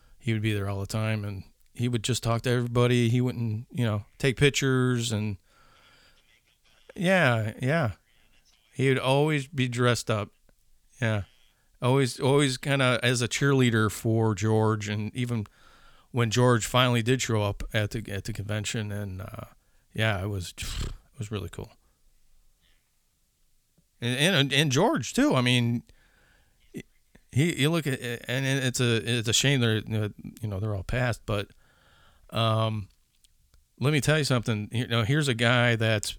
he would be there all the time and he would just talk to everybody. He wouldn't, you know, take pictures and yeah. Yeah. He would always be dressed up. Yeah. Always, always kind of as a cheerleader for George and even. When George finally did show up at the at the convention, and uh, yeah, it was it was really cool. And and, and George too. I mean, he you look at and it's a it's a shame they're you know they're all past, But um, let me tell you something. You know, here's a guy that